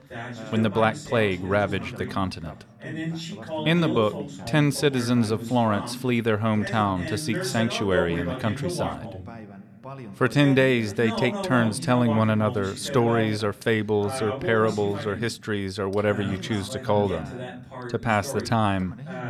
when the Black Plague ravaged the continent. In the book, ten citizens of Florence flee their hometown to seek sanctuary in the countryside. For ten days, they take turns telling one another stories or fables or parables or histories or whatever you choose to call them, to pass the time.